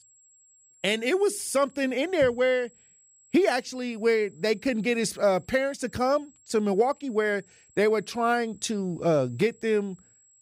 and it was something in there where he actually where they couldn't get his uh, parents to come to milwaukee where they were trying to uh, get them